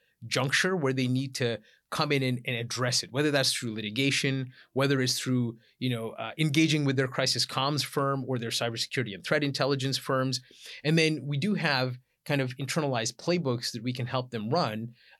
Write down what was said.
juncture where they need to come in and address it. Whether that's through litigation, whether it's through you know uh, engaging with their crisis comms firm or their cybersecurity and threat intelligence firms, and then we do have. Kind of internalized playbooks that we can help them run,